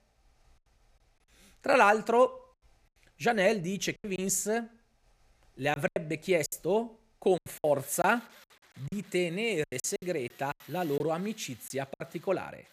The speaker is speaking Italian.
Tra l'altro, Janelle dice che Vince le avrebbe chiesto con forza di tenere segreta la loro amicizia particolare,